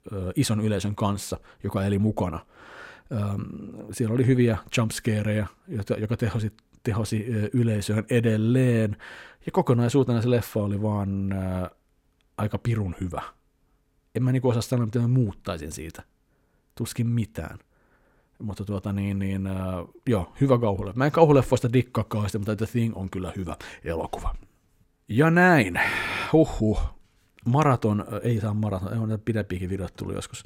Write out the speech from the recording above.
ison yleisön kanssa, joka eli mukana. Äh, siellä oli hyviä jumpscareja, jotka tehosi, tehosi äh, yleisöön edelleen ja kokonaisuutena se leffa oli vaan äh, aika pirun hyvä en mä niinku osaa sanoa, mitä mä muuttaisin siitä. Tuskin mitään. Mutta tuota niin, niin joo, hyvä kauhule. Mä en kauhule foista mutta The Thing on kyllä hyvä elokuva. Ja näin. Uhu. Maraton, ei saa maraton, ei ole näitä tullut joskus.